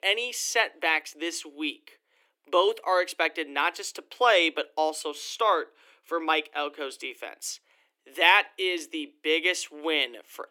any setbacks this week, both are expected not just to play but also start for Mike Elko's defense. That is the biggest win for